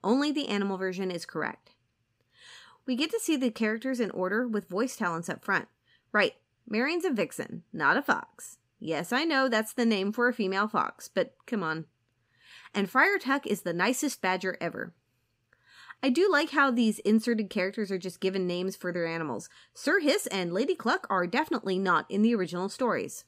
only the animal version is correct. We get to see the characters in order with voice talents up front. Right, Marion's a vixen, not a fox. Yes, I know that's the name for a female fox, but come on. And Friar Tuck is the nicest badger ever. I do like how these inserted characters are just given names for their animals. Sir Hiss and Lady Cluck are definitely not in the original stories.